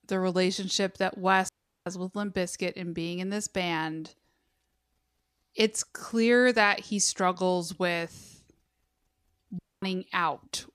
the relationship that Wes has with Limp Bizkit and being in this band, it's clear that he struggles with wanting out